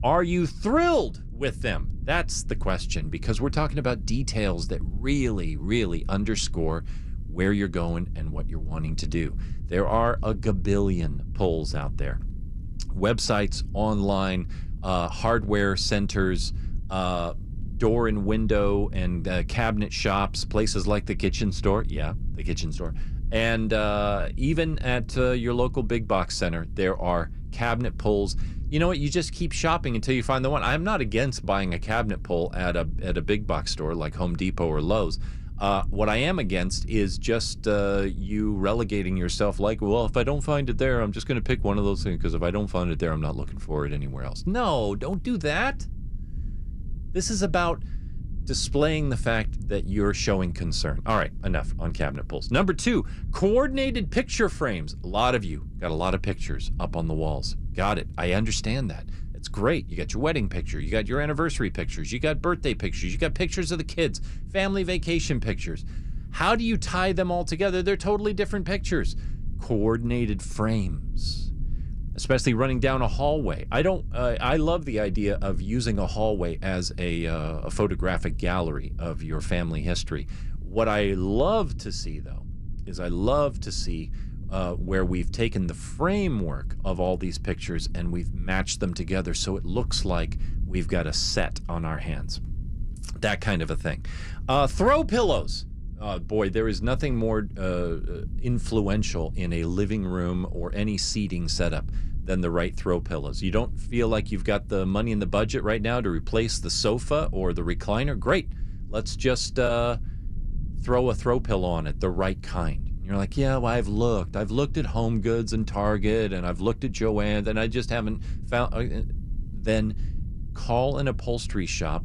Are you thrilled with them? That's the question because we're talking about details that really, really underscore where you're going and what you're wanting to do. There are a gabillion poles out there, websites, online, uh, hardware centers, uh, door and window and uh, cabinet shops, places like the kitchen store. Yeah, the kitchen store. And uh, even at uh, your local big box center, there are cabinet poles. You know what? You just keep shopping until you find the one. I'm not against buying a cabinet pole at a at a big box store like Home Depot or Lowe's. Uh, what I am against is just uh, you relegating yourself, like, well, if I don't find it there, I'm just going to pick one of those things. Because if I don't find it there, I'm not looking for it anywhere else. No, don't do that. This is about displaying the fact that you're showing concern. All right, enough on cabinet pulls. Number two, coordinated picture frames. A lot of you got a lot of pictures up on the walls got it i understand that it's great you got your wedding picture you got your anniversary pictures you got birthday pictures you got pictures of the kids family vacation pictures how do you tie them all together they're totally different pictures coordinated frames especially running down a hallway i don't uh, i love the idea of using a hallway as a uh, a photographic gallery of your family history what i love to see though is i love to see uh, where we've taken the framework of all these pictures and we've matched them together so it looks like we've got a set on our hands. That kind of a thing. Uh, throw pillows. Uh, boy, there is nothing more uh, influential in a living room or any seating setup than the right throw pillows. You don't feel like you've got the money in the budget right now to replace the sofa or the recliner. Great. Let's just. Uh, throw a throw pillow on it the right kind. And you're like, "Yeah, well, I've looked. I've looked at Home Goods and Target and I've looked at JoAnn and I just haven't found then call an upholstery shop,